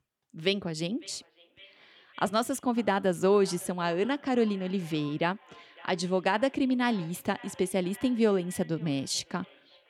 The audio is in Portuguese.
Vem com a gente. As nossas convidadas hoje são a Ana Carolina Oliveira, advogada criminalista, especialista em violência doméstica,